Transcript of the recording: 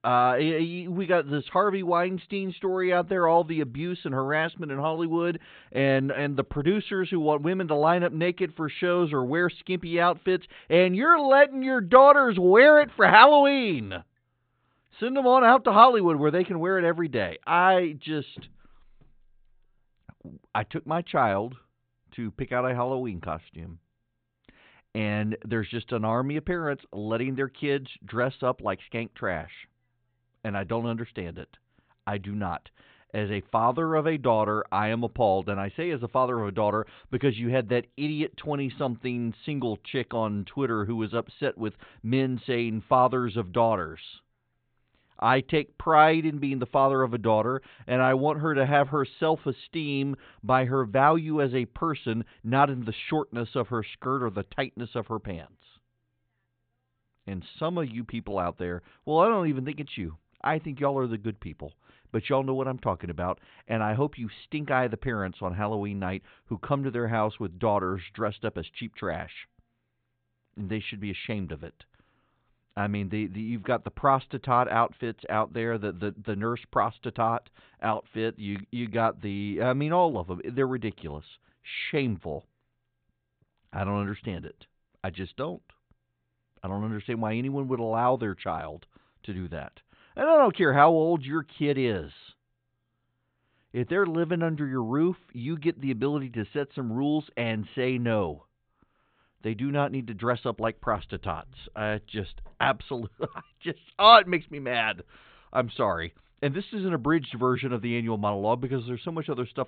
Uh, we got this Harvey Weinstein story out there, all the abuse and harassment in Hollywood, and and the producers who want women to line up naked for shows or wear skimpy outfits, and you're letting your daughters wear it for Halloween. Send them on out to Hollywood where they can wear it every day. I just I took my child to pick out a Halloween costume. And there's just an army of parents letting their kids dress up like skank trash. And I don't understand it. I do not. As a father of a daughter, I am appalled. And I say as a father of a daughter because you had that idiot 20 something single chick on Twitter who was upset with men saying fathers of daughters. I take pride in being the father of a daughter, and I want her to have her self esteem by her value as a person, not in the shortness of her skirt or the tightness of her pants. And some of you people out there, well, I don't even think it's you. I think y'all are the good people, but y'all know what I'm talking about, and I hope you stink eye the parents on Halloween night who come to their house with daughters dressed up as cheap trash. And they should be ashamed of it i mean the, the, you've got the prostyot outfits out there the, the, the nurse prostyot outfit you, you got the i mean all of them they're ridiculous shameful. i don't understand it i just don't i don't understand why anyone would allow their child to do that and i don't care how old your kid is if they're living under your roof you get the ability to set some rules and say no. They do not need to dress up like prostitutes. I just absolutely, I just, oh, it makes me mad. I'm sorry. And this is an abridged version of the annual monologue because there's so much other